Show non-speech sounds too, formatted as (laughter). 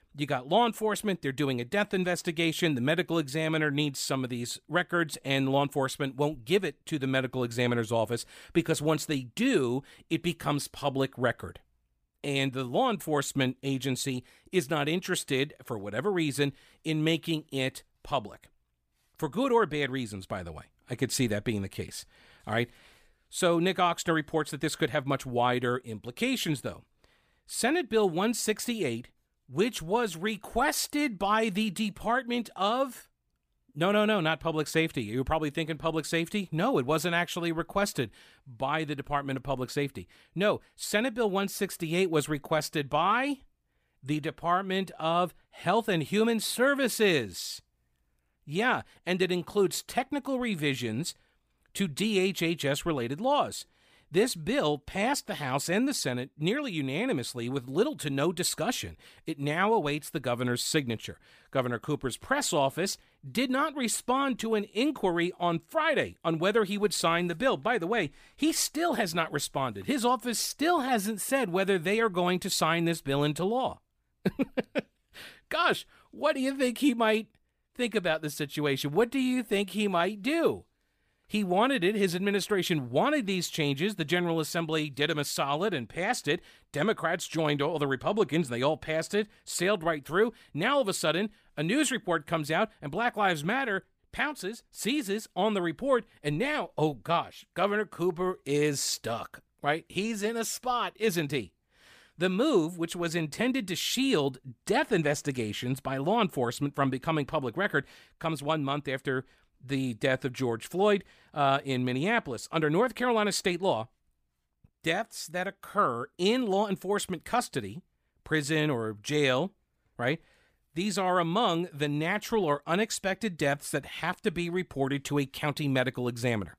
you got law enforcement, they're doing a death investigation, the medical examiner needs some of these records, and law enforcement won't give it to the medical examiner's office because once they do, it becomes public record. And the law enforcement agency is not interested, for whatever reason, in making it public. For good or bad reasons, by the way, I could see that being the case. All right. So, Nick Oxner reports that this could have much wider implications, though. Senate Bill 168, which was requested by the Department of. No, no, no, not public safety. You're probably thinking public safety? No, it wasn't actually requested by the Department of Public Safety. No, Senate Bill 168 was requested by the Department of Health and Human Services. Yeah, and it includes technical revisions to DHHS related laws. This bill passed the House and the Senate nearly unanimously with little to no discussion. It now awaits the governor's signature. Governor Cooper's press office did not respond to an inquiry on Friday on whether he would sign the bill. By the way, he still has not responded. His office still hasn't said whether they are going to sign this bill into law. (laughs) Gosh, what do you think he might think about the situation? What do you think he might do? He wanted it. His administration wanted these changes. The General Assembly did him a solid and passed it. Democrats joined all the Republicans. And they all passed it, sailed right through. Now, all of a sudden, a news report comes out and Black Lives Matter pounces, seizes on the report. And now, oh gosh, Governor Cooper is stuck, right? He's in a spot, isn't he? The move, which was intended to shield death investigations by law enforcement from becoming public record, comes one month after. The death of George Floyd uh, in Minneapolis. Under North Carolina state law, deaths that occur in law enforcement custody, prison or jail, right, these are among the natural or unexpected deaths that have to be reported to a county medical examiner,